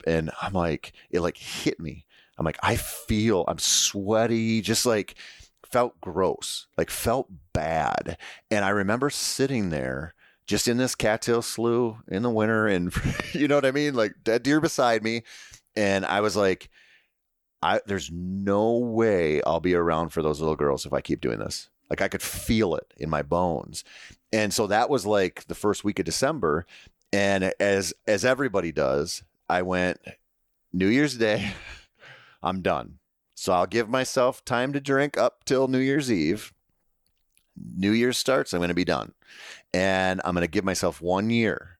and i'm like it like hit me i'm like i feel i'm sweaty just like felt gross like felt bad and i remember sitting there just in this cattail slough in the winter and you know what i mean like dead deer beside me and i was like I, there's no way i'll be around for those little girls if i keep doing this like i could feel it in my bones and so that was like the first week of december and as as everybody does i went new year's day i'm done so i'll give myself time to drink up till new year's eve new Year's starts i'm going to be done and I'm going to give myself one year